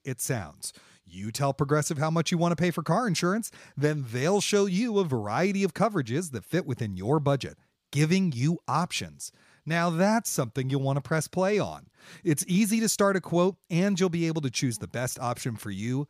it sounds. You tell Progressive how much you want to pay for car insurance, then they'll show you a variety of coverages that fit within your budget, giving you options. Now, that's something you'll want to press play on. It's easy to start a quote, and you'll be able to choose the best option for you